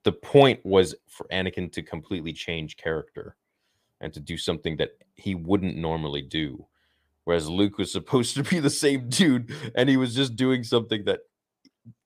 the point was for Anakin to completely change character and to do something that he wouldn't normally do. Whereas Luke was supposed to be the same dude and he was just doing something